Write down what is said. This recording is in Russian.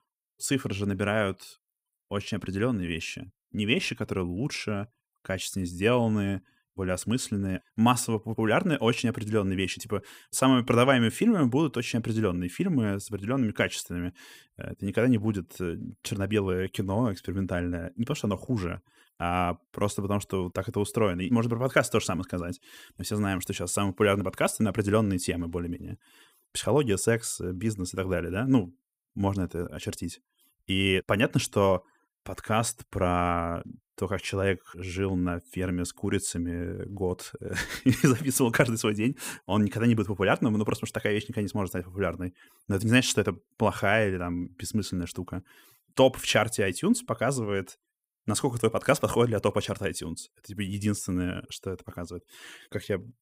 цифры же набирают очень определенные вещи. Не вещи, которые лучше, качественнее сделанные, более осмысленные. Массово популярны очень определенные вещи. Типа, самыми продаваемыми фильмами будут очень определенные фильмы с определенными качествами. Это никогда не будет черно-белое кино экспериментальное. Не то что оно хуже, а просто потому, что так это устроено. И можно про подкасты тоже самое сказать. Мы все знаем, что сейчас самые популярные подкасты на определенные темы более-менее. Психология, секс, бизнес и так далее, да? Ну, можно это очертить. И понятно, что подкаст про... То, как человек жил на ферме с курицами год и записывал каждый свой день, он никогда не будет популярным. Ну, просто потому что такая вещь никогда не сможет стать популярной. Но это не значит, что это плохая или там бессмысленная штука. Топ в чарте iTunes показывает, насколько твой подкаст подходит для топа чарта iTunes. Это тебе типа, единственное, что это показывает. Как я